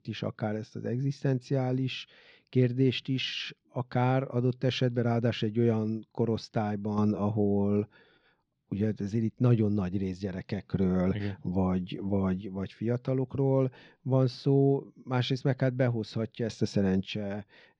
is akár ezt az egzisztenciális kérdést is, akár adott esetben, ráadásul egy olyan korosztályban, ahol Ugye itt nagyon nagy rész gyerekekről vagy, vagy, vagy fiatalokról van szó. Másrészt meg hát behozhatja ezt a szerencse